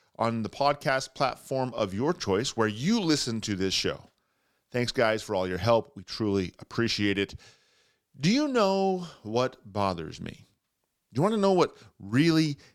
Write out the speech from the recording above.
on the podcast platform of your choice where you listen to this show. Thanks, guys, for all your help. We truly appreciate it. Do you know what bothers me? You want to know what really